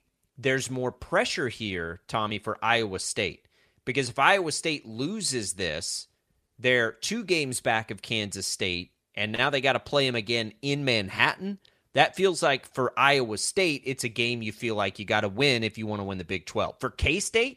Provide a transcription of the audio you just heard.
there's more pressure here tommy for iowa state because if iowa state loses this they're two games back of kansas state and now they got to play them again in manhattan that feels like for Iowa State, it's a game you feel like you got to win if you want to win the Big 12. For K